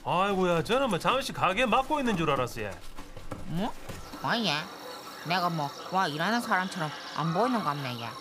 아이고야, 저는 뭐 잠시 가게에 맡고 있는 줄 알았어요. 응? 아니야. 내가 뭐와 일하는 사람처럼 안 보이는 감내야.